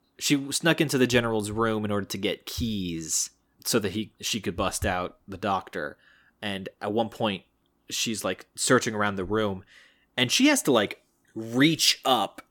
She snuck into the general's room in order to get keys so that he she could bust out the doctor and at one point she's like searching around the room and she has to like reach up